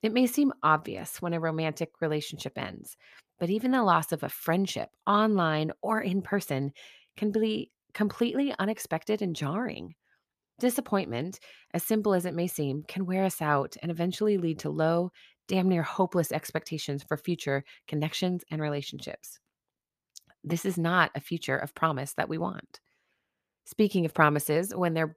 It may seem obvious when a romantic relationship ends, but even the loss of a friendship online or in person can be completely unexpected and jarring. Disappointment, as simple as it may seem, can wear us out and eventually lead to low, damn near hopeless expectations for future connections and relationships. This is not a future of promise that we want. Speaking of promises, when they're